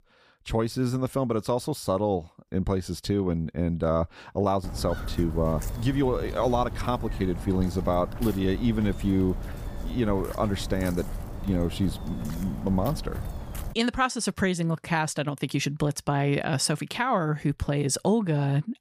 choices in the film but it's also subtle in places too and and uh allows itself to uh, give you a, a lot of complicated feelings about lydia even if you you know understand that you know she's m- a monster in the process of praising the cast, I don't think you should blitz by uh, Sophie Cower, who plays Olga. Uh,